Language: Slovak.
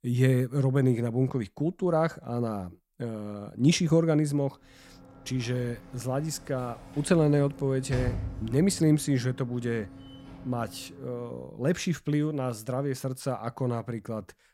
je robených na bunkových kultúrach a na e, nižších organizmoch, čiže z hľadiska ucelenej odpovede nemyslím si, že to bude mať e, lepší vplyv na zdravie srdca ako napríklad